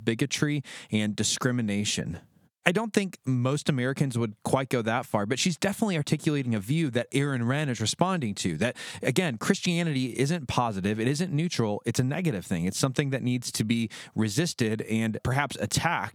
bigotry and discrimination. I don't think most Americans would quite go that far, but she's definitely articulating a view that Aaron Wren is responding to that, again, Christianity isn't positive, it isn't neutral, it's a negative thing. It's something that needs to be resisted and perhaps